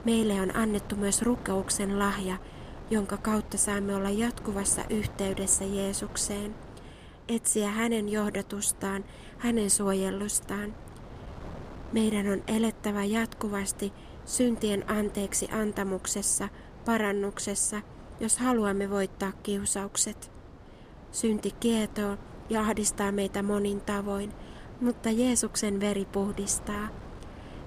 Meille on annettu myös rukouksen lahja, jonka kautta saamme olla jatkuvassa yhteydessä Jeesukseen, etsiä hänen johdatustaan, hänen suojellustaan. Meidän on elettävä jatkuvasti syntien anteeksi antamuksessa, parannuksessa, jos haluamme voittaa kiusaukset. Synti kietoo ja ahdistaa meitä monin tavoin, mutta Jeesuksen veri puhdistaa.